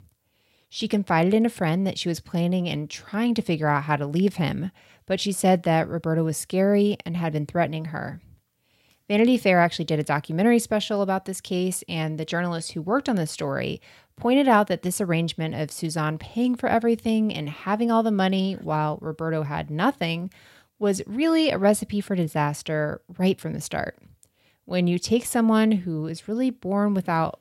She confided in a friend that she was planning and trying to figure out how to leave him, but she said that Roberto was scary and had been threatening her. Vanity Fair actually did a documentary special about this case, and the journalist who worked on the story pointed out that this arrangement of Suzanne paying for everything and having all the money while Roberto had nothing was really a recipe for disaster right from the start when you take someone who is really born without